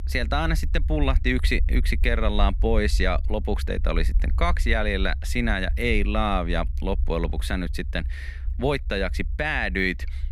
sieltä aina sitten pullahti yksi, yksi kerrallaan pois ja lopuksi teitä oli sitten kaksi jäljellä. Sinä ja ei Laav ja loppujen lopuksi sä nyt sitten voittajaksi päädyit.